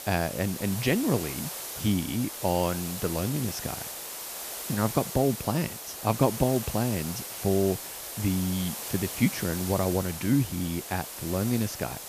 uh, uh, and and generally here on the loneliness guy. You know, I've got bold plans. I've got bold plans for the, for the future and what I want to do here at The Loneliness Guy.